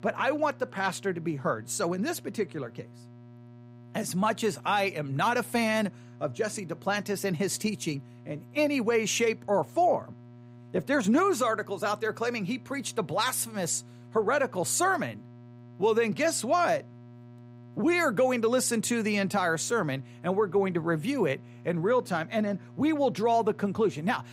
but i want the pastor to be heard so in this particular case as much as i am not a fan of jesse deplantis and his teaching in any way shape or form if there's news articles out there claiming he preached a blasphemous heretical sermon well then guess what We're going to listen to the entire sermon and we're going to review it in real time, and then we will draw the conclusion. Now,